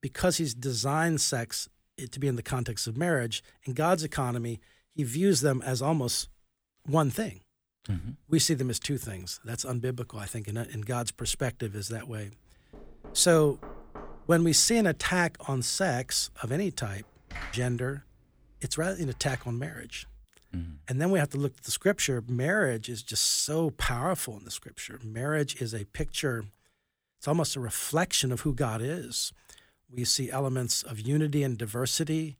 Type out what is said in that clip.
because He's designed sex to be in the context of marriage. In God's economy, He views them as almost one thing. Mm-hmm. We see them as two things. That's unbiblical, I think. And God's perspective is that way. So. When we see an attack on sex of any type, gender, it's rather an attack on marriage. Mm-hmm. And then we have to look at the scripture. Marriage is just so powerful in the scripture. Marriage is a picture, it's almost a reflection of who God is. We see elements of unity and diversity